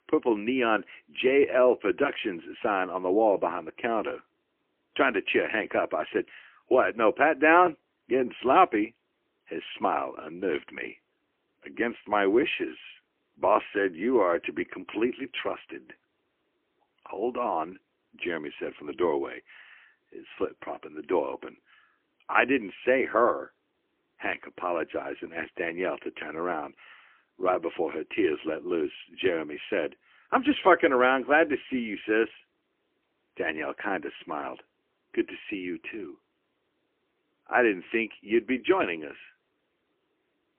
purple neon JL Productions sign on the wall behind the counter. Trying to cheer Hank up, I said, What, no pat down? Getting sloppy. His smile unnerved me. Against my wishes. Boss said you are to be completely trusted. Hold on, Jeremy said from the doorway, his foot propping the door open. I didn't say her. Hank apologized and asked Danielle to turn around. Right before her tears let loose, Jeremy said, I'm just fucking around. Glad to see you, sis. Danielle kinda smiled. Good to see you, too. I didn't think you'd be joining us.